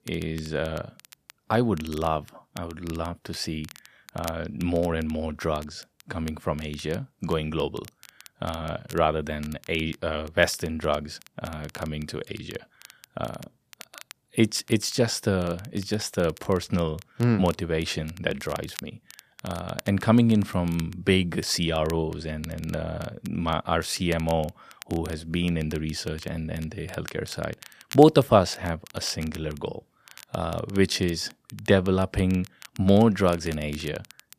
is uh, I would love I would love to see uh, more and more drugs coming from Asia going global uh, rather than a- uh, Western drugs uh, coming to Asia. Uh, it's it's just a it's just a personal mm. motivation that drives me, uh, and coming in from big CROs and and our uh, CMO who has been in the research and, and the healthcare side both of us have a singular goal uh, which is developing more drugs in asia